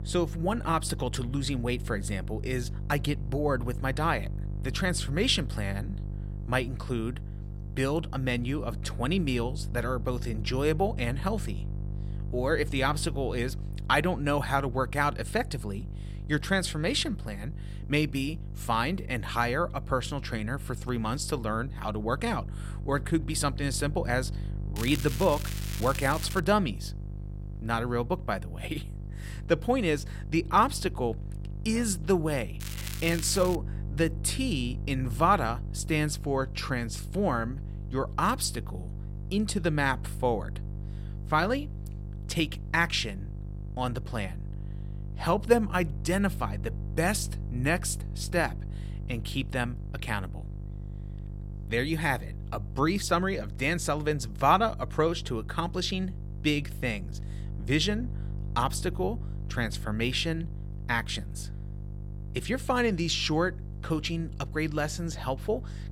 So, if one obstacle to losing weight, for example, is I get bored with my diet, the transformation plan might include build a menu of 20 meals that are both enjoyable and healthy. Or if the obstacle is I don't know how to work out effectively, your transformation plan may be find and hire a personal trainer for three months to learn how to work out. Or it could be something as simple as read the book Workouts for Dummies. Not a real book, by the way. The point is, the obstacle is the way. And so the T in VADA stands for transform your obstacle into the map forward. Finally, take action on the plan. Help them identify the best next step and keep them accountable. There you have it a brief summary of Dan Sullivan's VADA approach to accomplishing big things. Vision obstacle transformation actions if you're finding these short coaching upgrade lessons helpful